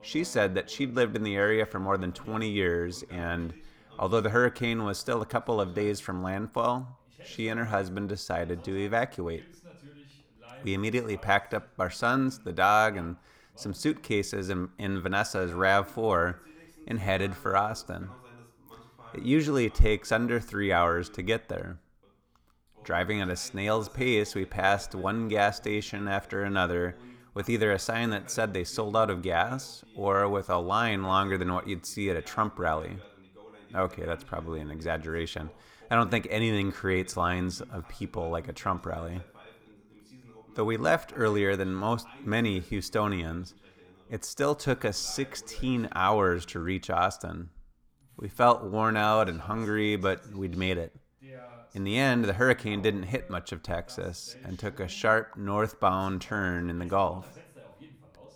She said that she'd lived in the area for more than 20 years, and although the hurricane was still a couple of days from landfall, she and her husband decided to evacuate. We immediately packed up our sons, the dog, and some suitcases in, in Vanessa's RAV4 and headed for Austin. It usually takes under three hours to get there. Driving at a snail's pace, we passed one gas station after another with either a sign that said they sold out of gas or with a line longer than what you'd see at a Trump rally. Okay, that's probably an exaggeration. I don't think anything creates lines of people like a Trump rally though we left earlier than most many houstonians it still took us sixteen hours to reach austin we felt worn out and hungry but we'd made it in the end the hurricane didn't hit much of texas and took a sharp northbound turn in the gulf.